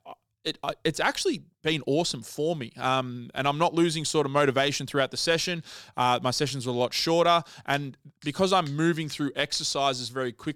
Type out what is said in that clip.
it it's actually been awesome for me um, and I'm not losing sort of motivation throughout the session uh, my sessions are a lot shorter and because I'm moving through exercises very